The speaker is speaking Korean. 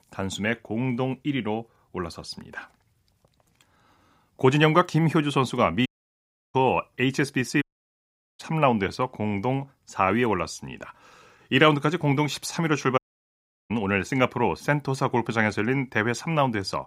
단숨에 공동 1위로 올라섰습니다. 고진영과 김효주 선수가 미 투어 HSBC 3라운드에서 공동 4위에 올랐습니다. 2라운드까지 공동 13위로 출발한 선수는 오늘 싱가포르 센토사 골프장에서 열린 대회 3라운드에서